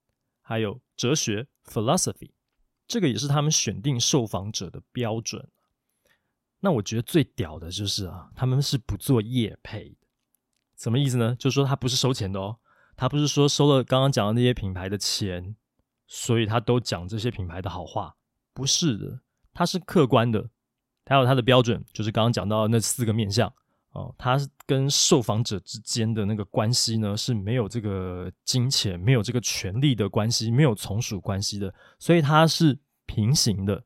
还有哲学 philosophy，这个也是他们选定受访者的标准。那我觉得最屌的就是啊，他们是不做叶配的，什么意思呢？就是说他不是收钱的哦，他不是说收了刚刚讲的那些品牌的钱，所以他都讲这些品牌的好话，不是的，他是客观的。还有他的标准，就是刚刚讲到的那四个面向哦，他跟受访者之间的那个关系呢，是没有这个金钱、没有这个权利的关系，没有从属关系的，所以他是平行的